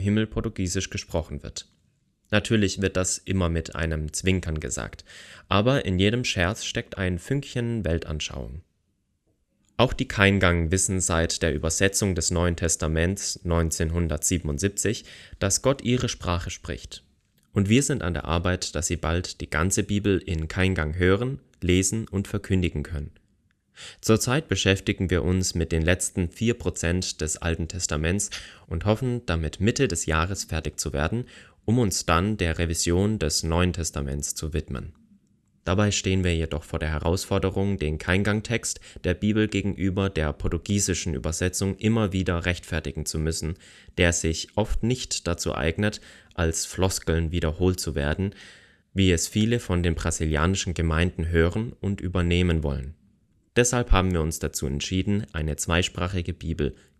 Himmel portugiesisch gesprochen wird. Natürlich wird das immer mit einem Zwinkern gesagt, aber in jedem Scherz steckt ein Fünkchen Weltanschauung. Auch die Keingang wissen seit der Übersetzung des Neuen Testaments 1977, dass Gott ihre Sprache spricht. Und wir sind an der Arbeit, dass sie bald die ganze Bibel in Keingang hören, lesen und verkündigen können. Zurzeit beschäftigen wir uns mit den letzten 4% des Alten Testaments und hoffen, damit Mitte des Jahres fertig zu werden, um uns dann der Revision des Neuen Testaments zu widmen. Dabei stehen wir jedoch vor der Herausforderung, den Keingangtext der Bibel gegenüber der portugiesischen Übersetzung immer wieder rechtfertigen zu müssen, der sich oft nicht dazu eignet, als Floskeln wiederholt zu werden, wie es viele von den brasilianischen Gemeinden hören und übernehmen wollen. Deshalb haben wir uns dazu entschieden, eine zweisprachige Bibel,